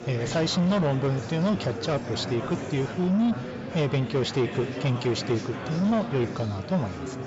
、最新の論文っていうのをキャッチアップしていくっていうふうに勉強していく、研究していくっていうのも良いかなと思います